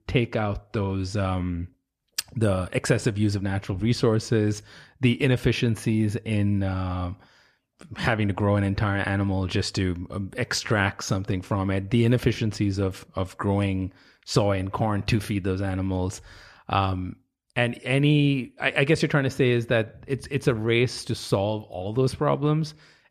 take out those. Um, the excessive use of natural resources, the inefficiencies in uh, having to grow an entire animal just to um, extract something from it, the inefficiencies of of growing soy and corn to feed those animals, um, and any I, I guess you're trying to say is that it's it's a race to solve all those problems.